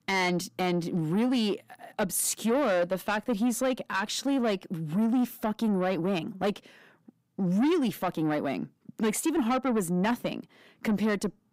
and and really obscure the fact that he's like actually like really fucking right wing like really fucking right wing like stephen harper was nothing compared to